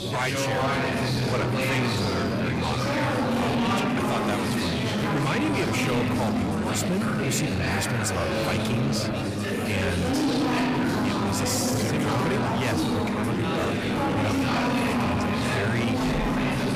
ride sharing and whatever things that are very modern. Uh, which I thought that was funny. It reminded me of a show called The Norseman. You ever see The Norseman? It's about Vikings, and it was a was similar. It a comedy? Yes, it was a kind of like a dark comedy yep. about Vikings, and it was very